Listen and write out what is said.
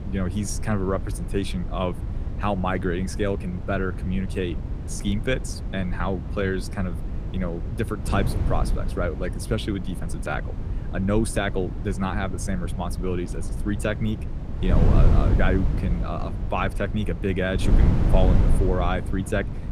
you know he's kind of a representation of how migrating scale can better communicate scheme fits and how players kind of you know different types of prospects right like especially with defensive tackle a nose tackle does not have the same responsibilities as a three technique you know a, a guy who can a five technique a big edge who can fall into four eye three tech